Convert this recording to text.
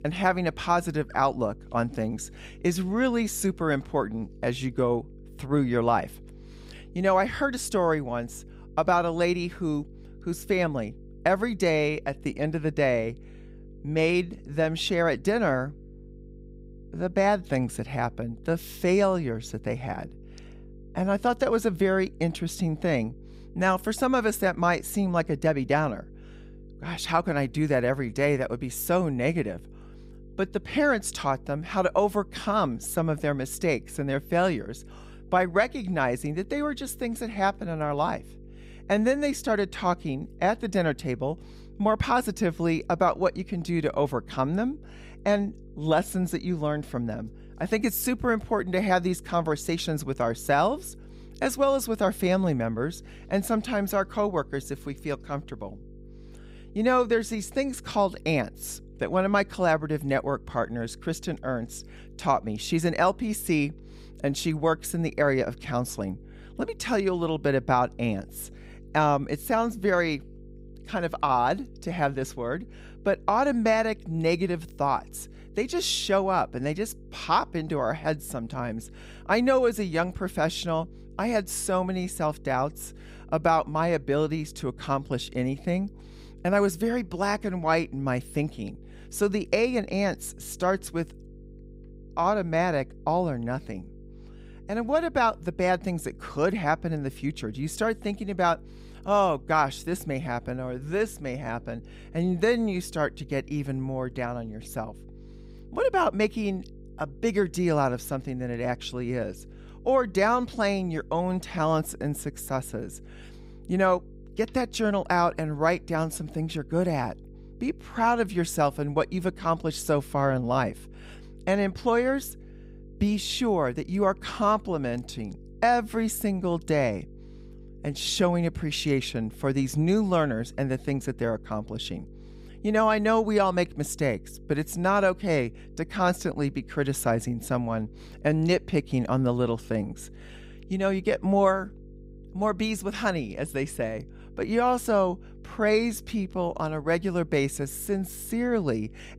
and having a positive outlook on things is really super important as you go through your life. You know, I heard a story once about a lady who whose family every day at the end of the day made them share at dinner the bad things that happened, the failures that they had. And I thought that was a very interesting thing. Now, for some of us that might seem like a Debbie Downer, Gosh, how can I do that every day? That would be so negative. But the parents taught them how to overcome some of their mistakes and their failures by recognizing that they were just things that happen in our life. And then they started talking at the dinner table more positively about what you can do to overcome them and lessons that you learn from them. I think it's super important to have these conversations with ourselves, as well as with our family members and sometimes our coworkers if we feel comfortable you know there's these things called ants that one of my collaborative network partners kristen ernst taught me she's an lpc and she works in the area of counseling let me tell you a little bit about ants um, it sounds very kind of odd to have this word but automatic negative thoughts they just show up and they just pop into our heads sometimes i know as a young professional i had so many self-doubts about my abilities to accomplish anything and I was very black and white in my thinking. So the A and ANTS starts with automatic all or nothing. And what about the bad things that could happen in the future? Do you start thinking about, oh gosh, this may happen or this may happen? And then you start to get even more down on yourself. What about making a bigger deal out of something than it actually is? Or downplaying your own talents and successes? You know, Get that journal out and write down some things you're good at. Be proud of yourself and what you've accomplished so far in life. And employers, be sure that you are complimenting every single day and showing appreciation for these new learners and the things that they're accomplishing. You know, I know we all make mistakes, but it's not okay to constantly be criticizing someone and nitpicking on the little things. You know, you get more. More bees with honey, as they say. But you also praise people on a regular basis sincerely,